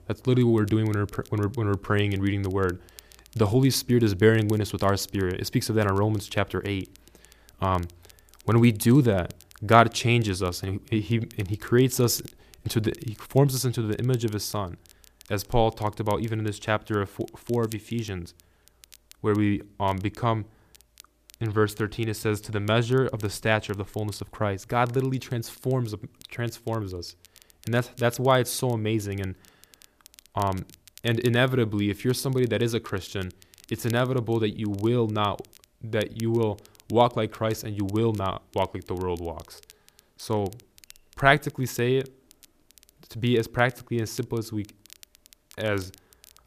that's literally what we're doing when we're, pr- when, we're when we're praying and reading the Word. The Holy Spirit is bearing witness with our spirit. It speaks of that in Romans chapter eight. Um, when we do that, God changes us and He, he and He creates us. Into the, he forms us into the image of His Son, as Paul talked about even in this chapter of four of Ephesians, where we um, become. In verse thirteen, it says, "To the measure of the stature of the fullness of Christ." God literally transforms transforms us, and that's that's why it's so amazing. and um, And inevitably, if you're somebody that is a Christian, it's inevitable that you will not that you will walk like Christ, and you will not walk like the world walks. So, practically say it to be as practically as simple as we as